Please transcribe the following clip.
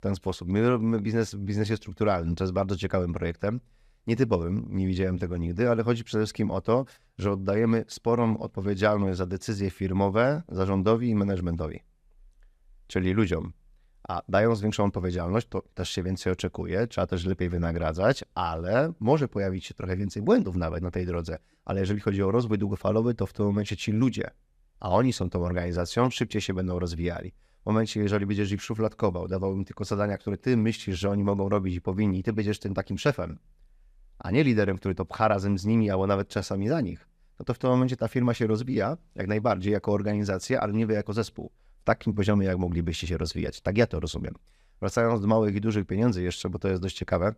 ten sposób. My robimy biznes w biznesie strukturalnym. To jest bardzo ciekawym projektem. Nietypowym. Nie widziałem tego nigdy. Ale chodzi przede wszystkim o to, że oddajemy sporą odpowiedzialność za decyzje firmowe zarządowi i menedżmentowi. Czyli ludziom. A dając większą odpowiedzialność, to też się więcej oczekuje, trzeba też lepiej wynagradzać, ale może pojawić się trochę więcej błędów nawet na tej drodze. Ale jeżeli chodzi o rozwój długofalowy, to w tym momencie ci ludzie, a oni są tą organizacją, szybciej się będą rozwijali. W momencie, jeżeli będziesz ich szufladkował, dawał im tylko zadania, które ty myślisz, że oni mogą robić i powinni, i ty będziesz tym takim szefem, a nie liderem, który to pcha razem z nimi, albo nawet czasami za nich, no to w tym momencie ta firma się rozbija, jak najbardziej jako organizacja, ale nie jako zespół. W takim poziomie, jak moglibyście się rozwijać. Tak ja to rozumiem. Wracając do małych i dużych pieniędzy, jeszcze, bo to jest dość ciekawe.